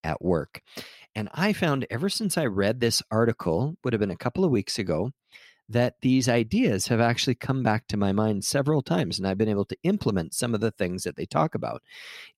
at work. And I found ever since I read this article, would have been a couple of weeks ago, that these ideas have actually come back to my mind several times, and I've been able to implement some of the things that they talk about